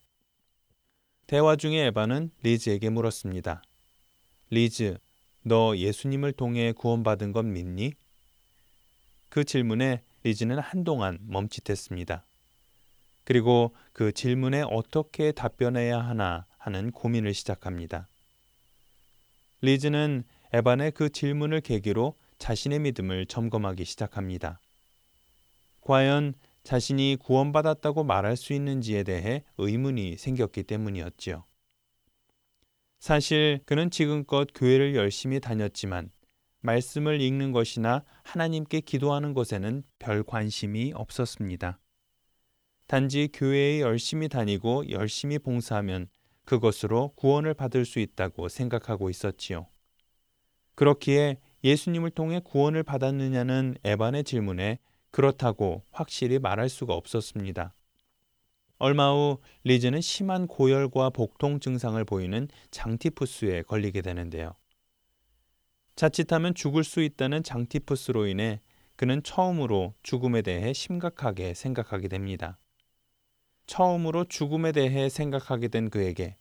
대화 중에 에반은 리즈에게 물었습니다. "리즈, 너 예수님을 통해 구원받은 것 믿니?" 그 질문에 리즈는 한동안 멈칫했습니다. 그리고 그 질문에 어떻게 답변해야 하나 하는 고민을 시작합니다. 리즈는 에반의 그 질문을 계기로 자신의 믿음을 점검하기 시작합니다. 과연... 자신이 구원받았다고 말할 수 있는지에 대해 의문이 생겼기 때문이었죠. 사실 그는 지금껏 교회를 열심히 다녔지만 말씀을 읽는 것이나 하나님께 기도하는 것에는 별 관심이 없었습니다. 단지 교회에 열심히 다니고 열심히 봉사하면 그것으로 구원을 받을 수 있다고 생각하고 있었지요. 그렇기에 예수님을 통해 구원을 받았느냐는 에반의 질문에 그렇다고 확실히 말할 수가 없었습니다. 얼마 후 리즈는 심한 고열과 복통 증상을 보이는 장티푸스에 걸리게 되는데요. 자칫하면 죽을 수 있다는 장티푸스로 인해 그는 처음으로 죽음에 대해 심각하게 생각하게 됩니다. 처음으로 죽음에 대해 생각하게 된 그에게